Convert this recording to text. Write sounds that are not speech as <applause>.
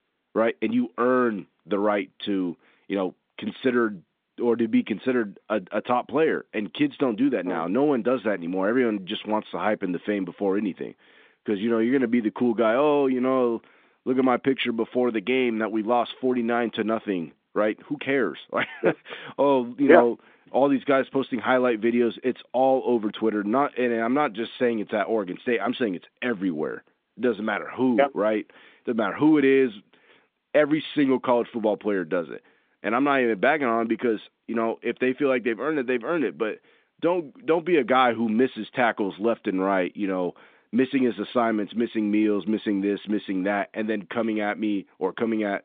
right? And you earn the right to, you know, considered or to be considered a, a top player. And kids don't do that now. No one does that anymore. Everyone just wants to hype and the fame before anything, because you know you're going to be the cool guy. Oh, you know, look at my picture before the game that we lost forty nine to nothing. Right? Who cares? <laughs> oh, you yeah. know, all these guys posting highlight videos, it's all over Twitter. Not and I'm not just saying it's at Oregon State. I'm saying it's everywhere. It doesn't matter who, yeah. right? Doesn't matter who it is. Every single college football player does it. And I'm not even bagging on because, you know, if they feel like they've earned it, they've earned it. But don't don't be a guy who misses tackles left and right, you know, missing his assignments, missing meals, missing this, missing that, and then coming at me or coming at